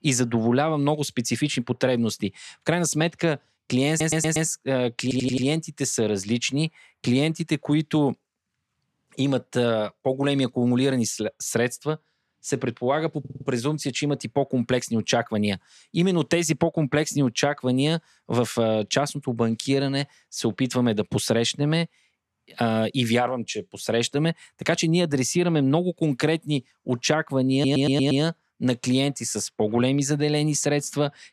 и задоволява много специфични потребности. В крайна сметка клиент, клиентите са различни. Клиентите, които имат по-големи акумулирани средства, се предполага по презумция, че имат и по-комплексни очаквания. Именно тези по-комплексни очаквания в частното банкиране се опитваме да посрещнеме и вярвам, че посрещаме. Така че ние адресираме много конкретни очаквания на клиенти с по-големи заделени средства,